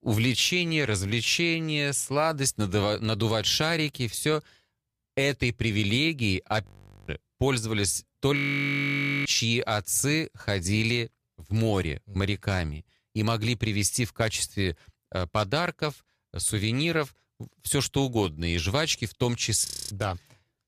увлечение, развлечение, сладость, надувать шарики. Все этой привилегией, опять же, пользовались только чьи отцы ходили в море моряками и могли привезти в качестве подарков, сувениров, все что угодно, и жвачки в том числе. Да.